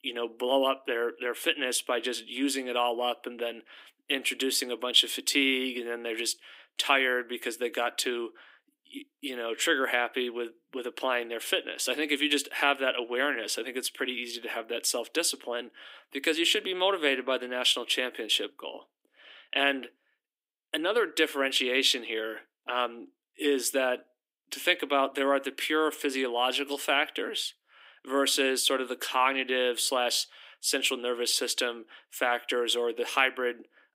you know blow up their their fitness by just using it all up and then introducing a bunch of fatigue, and then they're just tired because they got too you know trigger happy with with applying their fitness i think if you just have that awareness i think it's pretty easy to have that self-discipline because you should be motivated by the national championship goal and another differentiation here um, is that to think about there are the pure physiological factors versus sort of the cognitive slash central nervous system factors or the hybrid